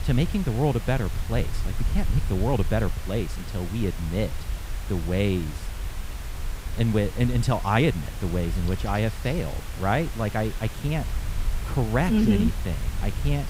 to making the world a better place like we can't make the world a better place until we admit the ways in which and, until i admit the ways in which i have failed right like i, I can't correct mm-hmm. anything i can't